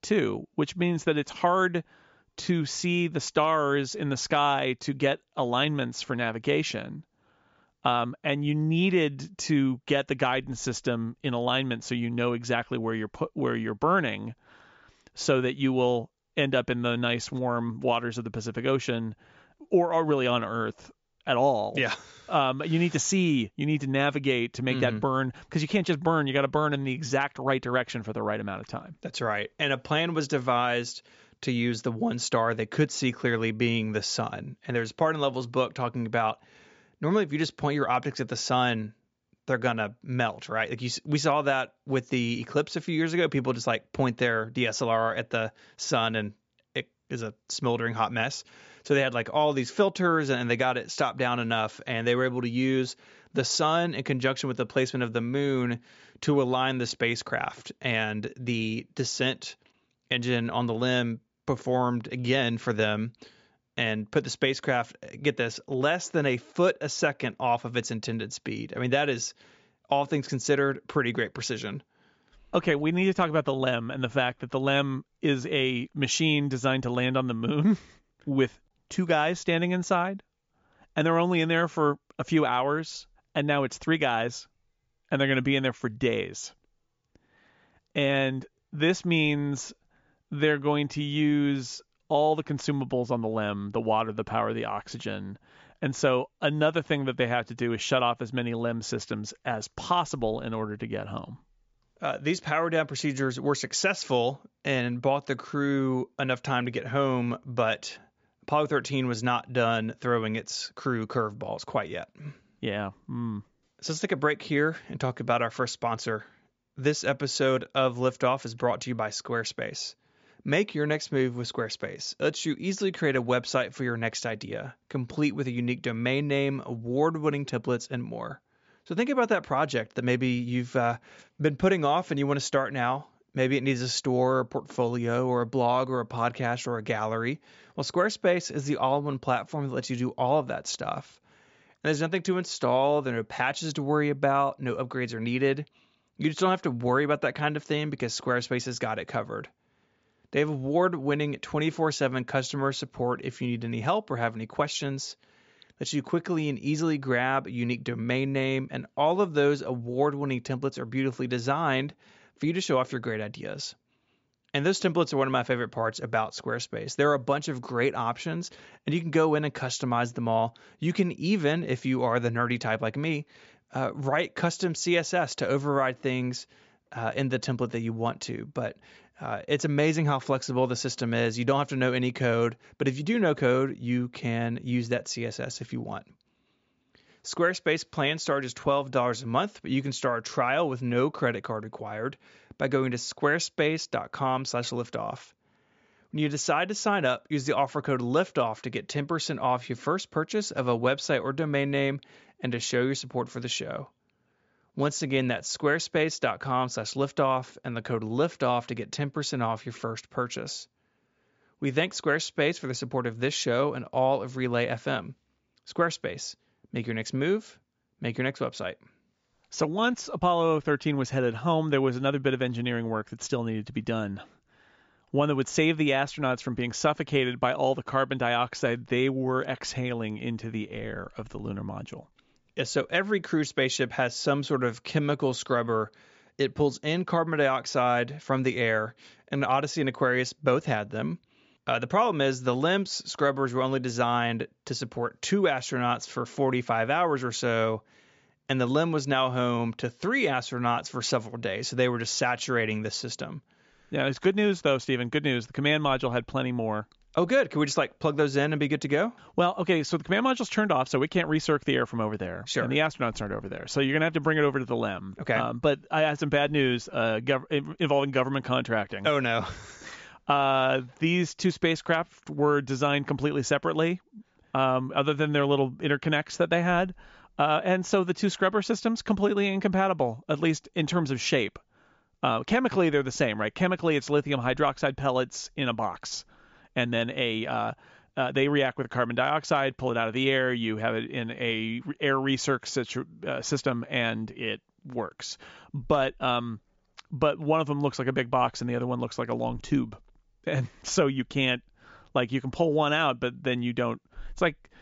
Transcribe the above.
too, which means that it's hard. To see the stars in the sky to get alignments for navigation, um, and you needed to get the guidance system in alignment so you know exactly where you're put, where you're burning, so that you will end up in the nice warm waters of the Pacific Ocean, or are really on Earth at all. Yeah, um, you need to see you need to navigate to make mm-hmm. that burn because you can't just burn. You got to burn in the exact right direction for the right amount of time. That's right. And a plan was devised to use the one star they could see clearly being the sun. And there's part in Levels' book talking about normally if you just point your optics at the sun they're gonna melt, right? Like you, we saw that with the eclipse a few years ago, people just like point their DSLR at the sun and it is a smoldering hot mess. So they had like all these filters and they got it stopped down enough and they were able to use the sun in conjunction with the placement of the moon to align the spacecraft and the descent engine on the limb Performed again for them and put the spacecraft, get this, less than a foot a second off of its intended speed. I mean, that is, all things considered, pretty great precision. Okay, we need to talk about the LEM and the fact that the LEM is a machine designed to land on the moon with two guys standing inside and they're only in there for a few hours. And now it's three guys and they're going to be in there for days. And this means. They're going to use all the consumables on the limb, the water, the power, the oxygen. And so, another thing that they have to do is shut off as many limb systems as possible in order to get home. Uh, these power down procedures were successful and bought the crew enough time to get home, but Apollo 13 was not done throwing its crew curveballs quite yet. Yeah. Mm. So, let's take a break here and talk about our first sponsor. This episode of Liftoff is brought to you by Squarespace. Make your next move with Squarespace. It lets you easily create a website for your next idea, complete with a unique domain name, award-winning templates, and more. So think about that project that maybe you've uh, been putting off and you want to start now. Maybe it needs a store, or a portfolio, or a blog, or a podcast, or a gallery. Well, Squarespace is the all-in-one platform that lets you do all of that stuff. And there's nothing to install. There are no patches to worry about. No upgrades are needed. You just don't have to worry about that kind of thing because Squarespace has got it covered. They have award-winning twenty-four-seven customer support. If you need any help or have any questions, let you quickly and easily grab a unique domain name, and all of those award-winning templates are beautifully designed for you to show off your great ideas. And those templates are one of my favorite parts about Squarespace. There are a bunch of great options, and you can go in and customize them all. You can even, if you are the nerdy type like me, uh, write custom CSS to override things uh, in the template that you want to. But uh, it's amazing how flexible the system is you don't have to know any code but if you do know code you can use that css if you want squarespace plans start at $12 a month but you can start a trial with no credit card required by going to squarespace.com liftoff when you decide to sign up use the offer code liftoff to get 10% off your first purchase of a website or domain name and to show your support for the show once again, that's squarespace.com slash liftoff and the code liftoff to get 10% off your first purchase. We thank Squarespace for the support of this show and all of Relay FM. Squarespace, make your next move, make your next website. So once Apollo 13 was headed home, there was another bit of engineering work that still needed to be done. One that would save the astronauts from being suffocated by all the carbon dioxide they were exhaling into the air of the lunar module. So every crew spaceship has some sort of chemical scrubber. It pulls in carbon dioxide from the air. And Odyssey and Aquarius both had them. Uh, the problem is the LIMPS scrubbers were only designed to support two astronauts for forty-five hours or so, and the LIM was now home to three astronauts for several days. So they were just saturating the system. Yeah, it's good news though, Stephen. Good news. The command module had plenty more. Oh, good. Can we just like plug those in and be good to go? Well, okay. So the command module's turned off, so we can't recirc the air from over there. Sure. And the astronauts aren't over there. So you're going to have to bring it over to the LEM. Okay. Uh, but I had some bad news uh, gov- involving government contracting. Oh, no. uh, these two spacecraft were designed completely separately, um, other than their little interconnects that they had. Uh, and so the two scrubber systems, completely incompatible, at least in terms of shape. Uh, chemically, they're the same, right? Chemically, it's lithium hydroxide pellets in a box. And then a uh, uh, they react with carbon dioxide, pull it out of the air. You have it in a air recirc situ- uh, system, and it works. But um, but one of them looks like a big box, and the other one looks like a long tube. And so you can't like you can pull one out, but then you don't. It's like.